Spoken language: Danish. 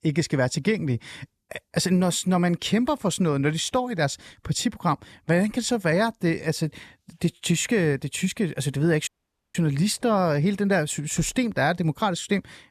ikke skal være tilgængeligt. Altså, når, når man kæmper for sådan noget, når de står i deres partiprogram, hvordan kan det så være, at det, altså, det, tyske, det tyske, altså det ved jeg ikke, journalister og hele den der system, der er et demokratisk system,